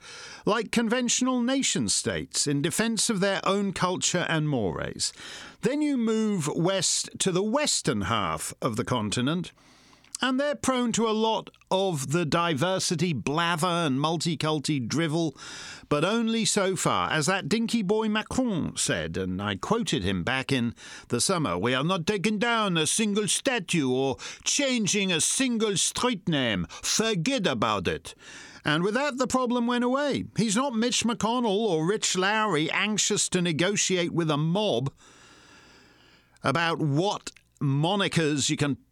like conventional nation states in defense of their own culture and mores. Then you move West to the Western half of the continent, and they're prone to a lot. Of the diversity, blather, and multicultural drivel, but only so far. As that dinky boy Macron said, and I quoted him back in the summer We are not taking down a single statue or changing a single street name. Forget about it. And with that, the problem went away. He's not Mitch McConnell or Rich Lowry anxious to negotiate with a mob about what monikers you can